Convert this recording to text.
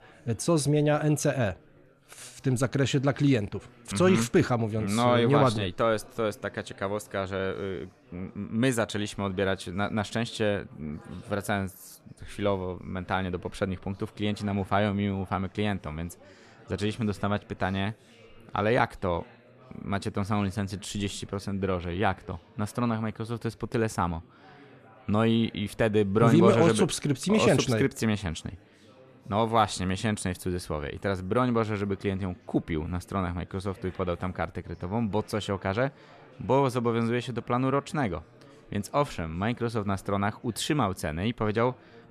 co zmienia NCE? W tym zakresie dla klientów, w co mm-hmm. ich wpycha, mówiąc No nieładnie. i właśnie i to, jest, to jest taka ciekawostka, że my zaczęliśmy odbierać. Na, na szczęście, wracając chwilowo mentalnie do poprzednich punktów, klienci nam ufają i ufamy klientom, więc zaczęliśmy dostawać pytanie, ale jak to? Macie tą samą licencję 30% drożej, jak to? Na stronach Microsoft to jest po tyle samo. No i, i wtedy broni Boże, o żeby, subskrypcji o, o subskrypcji miesięcznej. No właśnie, miesięcznej w cudzysłowie. I teraz broń Boże, żeby klient ją kupił na stronach Microsoftu i podał tam kartę kredytową, bo co się okaże? Bo zobowiązuje się do planu rocznego. Więc owszem, Microsoft na stronach utrzymał ceny i powiedział,